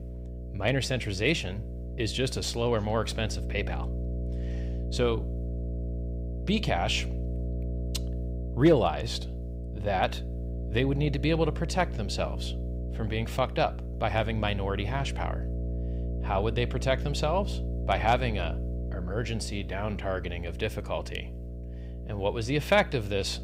miner centralization is just a slower, more expensive PayPal. So, Bcash realized that they would need to be able to protect themselves from being fucked up by having minority hash power. How would they protect themselves? By having an emergency down targeting of difficulty. And what was the effect of this